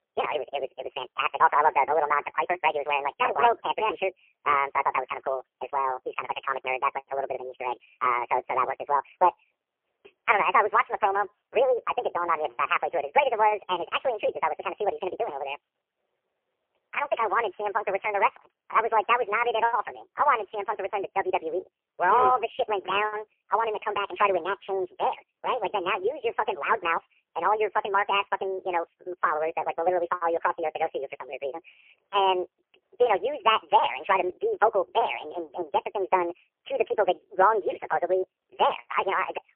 you know it was it was it was fantastic. Also, I love the the little nod to Piper. Right, he was wearing like that, that was black broke. panther yeah. t shirt. Um, yeah. so I thought that was kind of cool as well. He's kind of like a comic nerd. That's like a little bit of an Easter egg. Uh, so so that worked as well. But. I don't know. As I was watching the promo, really, I think it dawned on me about halfway through it. As great as it was, and as actually intrigued as I was to kind of see what he's going to be doing over there, I don't think I wanted CM Punk to return to wrestling. That was like that was not it at all for me. I wanted CM Punk to return to WWE, where mm. all the shit went down. I want him to come back and try to enact change there, right? Like that now, use your fucking loud mouth. And all your fucking mark ass fucking you know f- followers that like will literally follow you across the earth to go see you for some weird reason, and you know use that there and try to be vocal there and and, and get the things done to the people that wronged you supposedly there. I, you know, I,